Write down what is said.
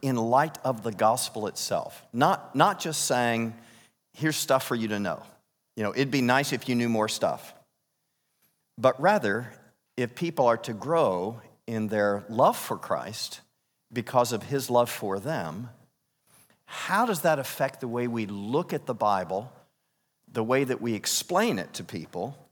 in light of the gospel itself, not, not just saying Here's stuff for you to know. You know, it'd be nice if you knew more stuff. But rather, if people are to grow in their love for Christ because of his love for them, how does that affect the way we look at the Bible, the way that we explain it to people,